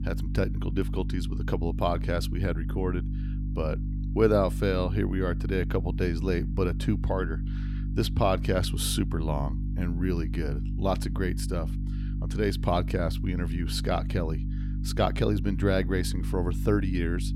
Had some technical difficulties with a couple of podcasts we had recorded, but without fail, here we are today, a couple of days late, but a two parter. This podcast was super long and really good. Lots of great stuff. On today's podcast, we interview Scott Kelly. Scott Kelly's been drag racing for over 30 years,